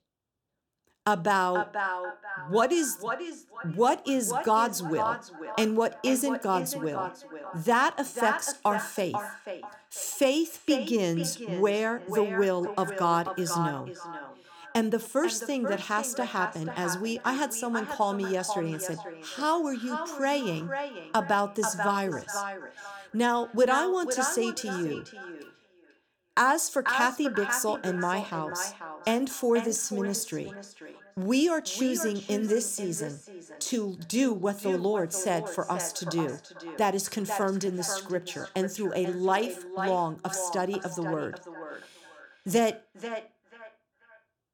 about what is what is god's will and what isn't god's will that affects our faith Faith begins where the will of God is known. And the first thing that has to happen as we, I had someone call me yesterday and said, How are you praying about this virus? Now, what I want to say to you, as for Kathy Bixell and my house, and for this ministry, we are choosing in this season to do what the Lord said for us to do that is confirmed in the scripture and through a lifelong of study of the word that